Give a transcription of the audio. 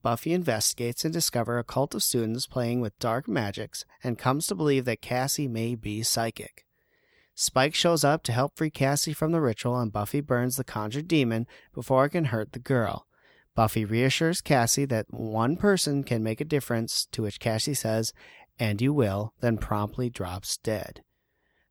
buffy investigates and discovers a cult of students playing with dark magics and comes to believe that cassie may be psychic Spike shows up to help free Cassie from the ritual, and Buffy burns the conjured demon before it can hurt the girl. Buffy reassures Cassie that one person can make a difference, to which Cassie says, And you will, then promptly drops dead.